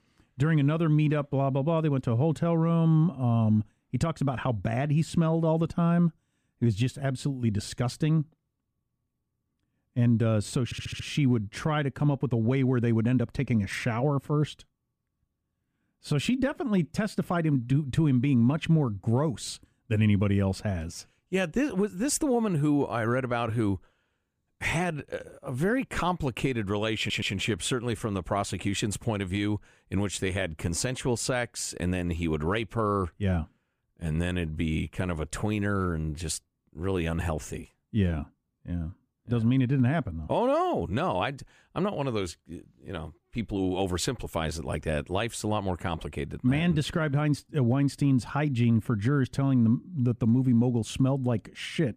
during another meetup, blah, blah, blah. They went to a hotel room. Um, he talks about how bad he smelled all the time. It was just absolutely disgusting. And, uh, so she would try to come up with a way where they would end up taking a shower first. So she definitely testified him due to him being much more gross than anybody else has. Yeah, this was this the woman who I read about who had a very complicated relationship. Certainly, from the prosecution's point of view, in which they had consensual sex and then he would rape her. Yeah, and then it'd be kind of a tweener and just really unhealthy. Yeah, yeah. Doesn't mean it didn't happen, though. Oh no, no! I, I'm not one of those, you know, people who oversimplifies it like that. Life's a lot more complicated. Man described Heinz, uh, Weinstein's hygiene for jurors, telling them that the movie mogul smelled like shit.